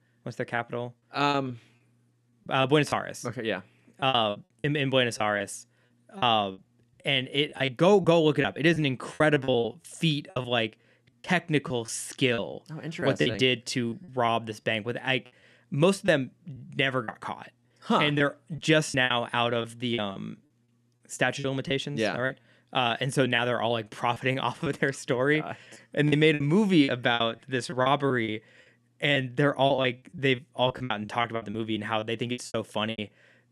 what's their capital um uh, buenos aires okay yeah uh, in, in Buenos Aires. Uh, and it I go go look it up. It is an incredible feat of like technical skill oh, interesting. what they did to rob this bank. With I most of them never got caught. Huh. And they're just now out of the um statute of limitations. Yeah. All right. Uh, and so now they're all like profiting off of their story. God. And they made a movie about this robbery and they're all like they've all come out and talked about the movie and how they think it's so funny